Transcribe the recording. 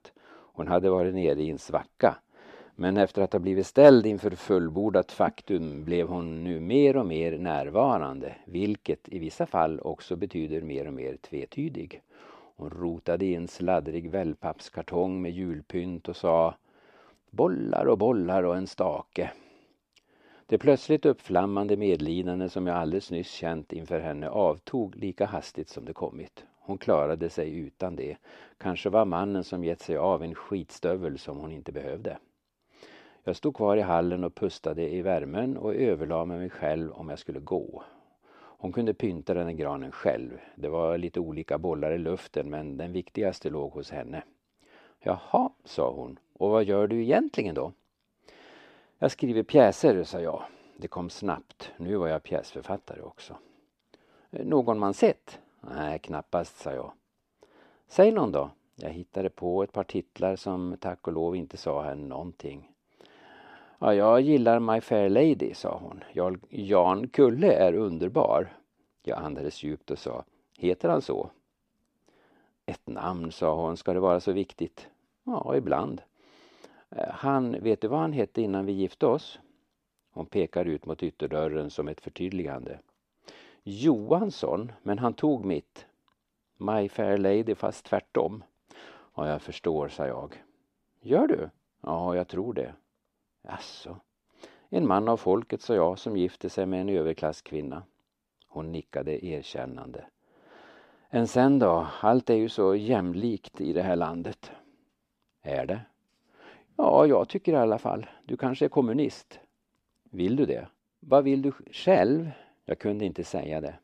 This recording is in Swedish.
Hon hade varit nere i en svacka. Men efter att ha blivit ställd inför fullbordat faktum blev hon nu mer och mer närvarande. Vilket i vissa fall också betyder mer och mer tvetydig. Hon rotade i en sladdrig välpapskartong med julpynt och sa. Bollar och bollar och en stake. Det plötsligt uppflammande medlidande som jag alldeles nyss känt inför henne avtog lika hastigt som det kommit. Hon klarade sig utan det. Kanske var mannen som gett sig av en skitstövel som hon inte behövde. Jag stod kvar i hallen och pustade i värmen och överlade mig själv om jag skulle gå. Hon kunde pynta den här granen själv. Det var lite olika bollar i luften men den viktigaste låg hos henne. Jaha, sa hon, och vad gör du egentligen då? Jag skriver pjäser, sa jag. Det kom snabbt. Nu var jag pjäsförfattare också. Någon man sett? Nej, knappast, sa jag. Säg någon då. Jag hittade på ett par titlar som tack och lov inte sa henne någonting. Ja, jag gillar My Fair Lady, sa hon. Jan Kulle är underbar. Jag andades djupt och sa. Heter han så? Ett namn, sa hon. Ska det vara så viktigt? Ja, ibland. Han, vet du vad han hette innan vi gifte oss? Hon pekar ut mot ytterdörren som ett förtydligande. Johansson, men han tog mitt. My fair lady, fast tvärtom. Ja, jag förstår, sa jag. Gör du? Ja, jag tror det. Alltså. En man av folket, sa jag, som gifte sig med en överklasskvinna. Hon nickade erkännande. En sen då? Allt är ju så jämlikt i det här landet. Är det? Ja, jag tycker i alla fall. Du kanske är kommunist. Vill du det? Vad vill du själv? Jag kunde inte säga det.